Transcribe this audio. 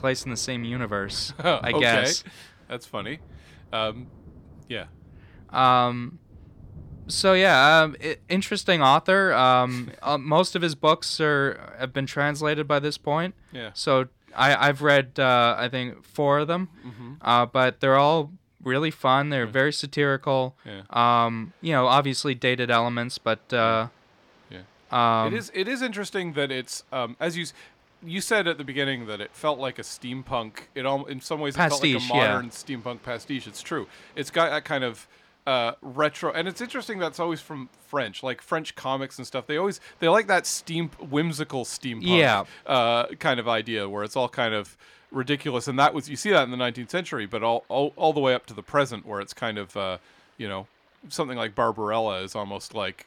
in the same universe, I okay. guess. That's funny. Um, yeah. Um, so, yeah, um, interesting author. Um, uh, most of his books are have been translated by this point. Yeah. So, I, I've read, uh, I think, four of them, mm-hmm. uh, but they're all really fun they're yeah. very satirical yeah. um you know obviously dated elements but uh yeah. yeah um it is it is interesting that it's um as you you said at the beginning that it felt like a steampunk it all in some ways it's like a modern yeah. steampunk pastiche it's true it's got that kind of uh, retro, and it's interesting. That's always from French, like French comics and stuff. They always they like that steam whimsical steampunk yeah. uh, kind of idea where it's all kind of ridiculous. And that was you see that in the nineteenth century, but all, all all the way up to the present where it's kind of uh, you know something like Barbarella is almost like